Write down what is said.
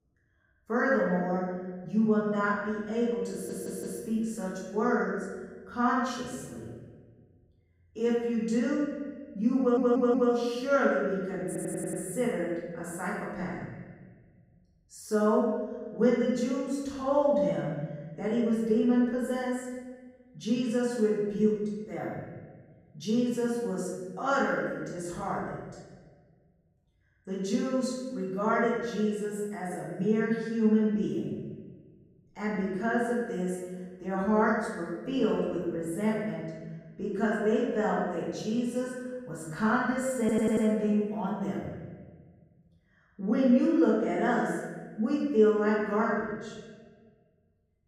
Furthermore, you will not be able to speak such words consciously. If you do, you will surely be considered a psychopath. So, when the Jews told him that he was demon possessed, Jesus rebuked them. Jesus was utterly disheartened. The Jews regarded Jesus as a mere human being, and because of this, their hearts were filled with resentment because they felt that Jesus. Was condescending on them. When you look at us, we feel like garbage.